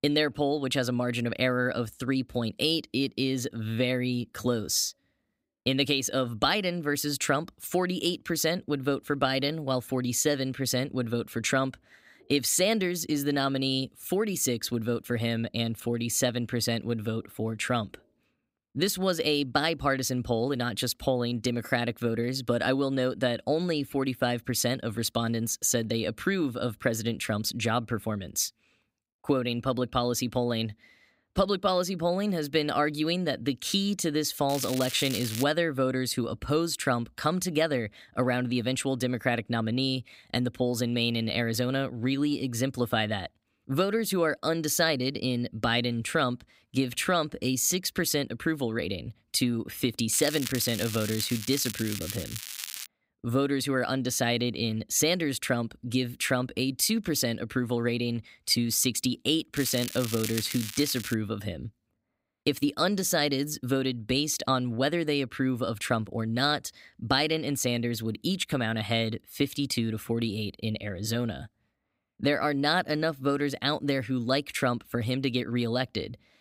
In their poll, which has a margin of error of 3.8, it is very close. In the case of Biden versus Trump, 48% would vote for Biden, while 47% would vote for Trump. If Sanders is the nominee, 46 would vote for him and 47% would vote for Trump. This was a bipartisan poll and not just polling Democratic voters, but I will note that only 45% of respondents said they approve of President Trump's job performance. Quoting Public Policy Polling, Public policy polling has been arguing that the key to this fall's election is whether voters who oppose Trump come together around the eventual Democratic nominee, and the polls in Maine and Arizona really exemplify that. Voters who are undecided in Biden Trump give Trump a 6% approval rating to 57% of voters who disapprove of him. Voters who are undecided in Sanders Trump give Trump a 2% approval rating to 68% of voters who disapprove of him. If the undecideds voted based on whether they approve of Trump or not, Biden and Sanders would each come out ahead 52 to 48 in Arizona. There are not enough voters out there who like Trump for him to get reelected.